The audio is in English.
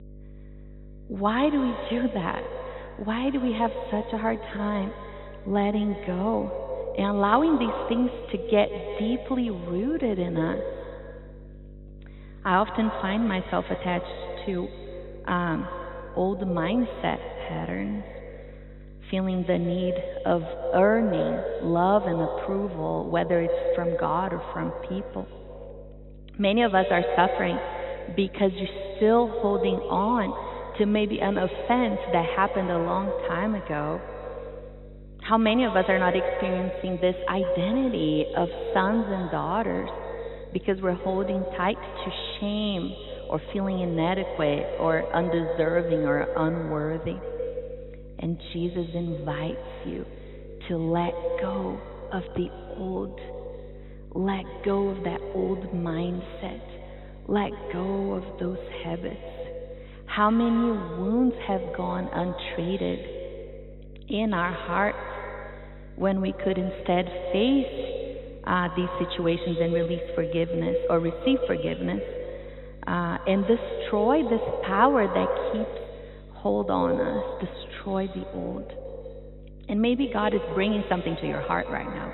Why do we do that? Why do we have such a hard time letting go and allowing these things to get deeply rooted in us? I often find myself attached to um, old mindset patterns. Feeling the need of earning love and approval, whether it's from God or from people. Many of us are suffering because you're still holding on to maybe an offense that happened a long time ago. How many of us are not experiencing this identity of sons and daughters because we're holding tight to shame or feeling inadequate or undeserving or unworthy? And Jesus invites you to let go of the old, let go of that old mindset, let go of those habits. How many wounds have gone untreated in our hearts when we could instead face uh, these situations and release forgiveness or receive forgiveness uh, and destroy this power that keeps hold on us destroy the old and maybe god is bringing something to your heart right now